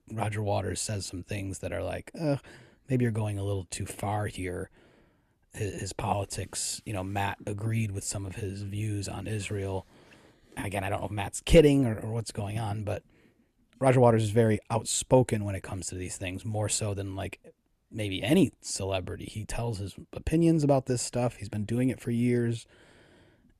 Roger Waters says some things that are like, uh, maybe you're going a little too far here. His, his politics, you know, Matt agreed with some of his views on Israel. Again, I don't know if Matt's kidding or, or what's going on, but Roger Waters is very outspoken when it comes to these things, more so than like maybe any celebrity. He tells his opinions about this stuff, he's been doing it for years.